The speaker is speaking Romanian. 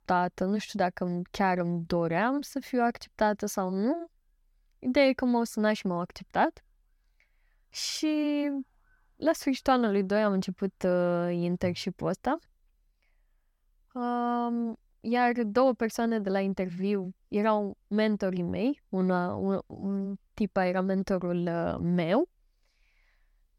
Nu știu dacă chiar îmi doream să fiu acceptată sau nu. Ideea e că m-au sunat și m-au acceptat. Și la sfârșitul anului 2 am început uh, internship și ăsta. Um, iar două persoane de la interviu erau mentorii mei. Una, un un tip era mentorul uh, meu.